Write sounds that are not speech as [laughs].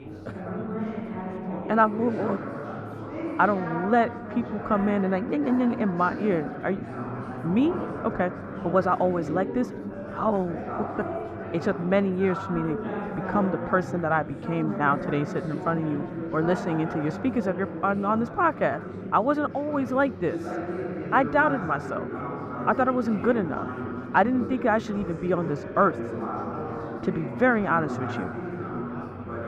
[laughs] and i move on I don't let people come in and like nying, nying, in my ear. Are you me? Okay. But was I always like this? No. [laughs] it took many years for me to, to become the person that I became now today, sitting in front of you or listening into your speakers of your on, on this podcast. I wasn't always like this. I doubted myself. I thought I wasn't good enough. I didn't think I should even be on this earth, to be very honest with you.